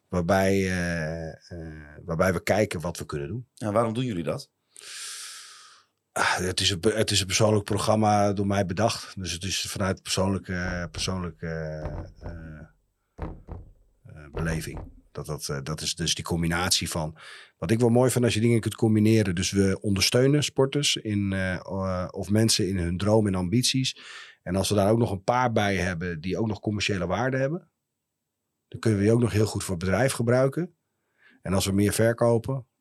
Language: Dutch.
waarbij, uh, uh, waarbij we kijken wat we kunnen doen. En waarom doen jullie dat? Uh, het, is een, het is een persoonlijk programma door mij bedacht. Dus het is vanuit persoonlijke, persoonlijke uh, uh, uh, beleving. Dat, dat, dat is dus die combinatie van. Wat ik wel mooi vind als je dingen kunt combineren. Dus we ondersteunen sporters in, uh, of mensen in hun droom en ambities. En als we daar ook nog een paar bij hebben. die ook nog commerciële waarde hebben. dan kunnen we je ook nog heel goed voor het bedrijf gebruiken. En als we meer verkopen.